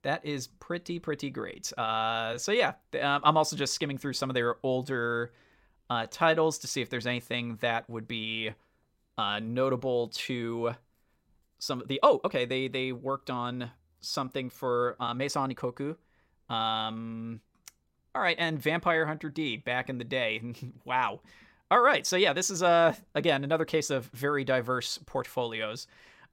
that is pretty pretty great uh, so yeah th- i'm also just skimming through some of their older uh, titles to see if there's anything that would be uh, notable to some of the oh okay they they worked on something for uh mesa nikoku um all right and vampire hunter d back in the day wow all right so yeah this is uh again another case of very diverse portfolios uh